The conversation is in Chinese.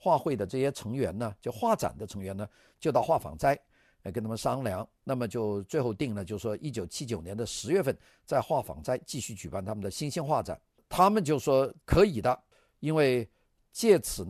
画会的这些成员呢，就画展的成员呢，就到画舫斋来跟他们商量。那么就最后定了，就是说一九七九年的十月份，在画舫斋继续举办他们的新兴画展。他们就说可以的，因为借此